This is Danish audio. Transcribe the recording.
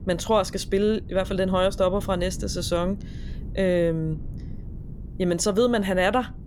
man tror skal spille, i hvert fald den højre stopper fra næste sæson, øhm, Jamen så ved man, at han er der,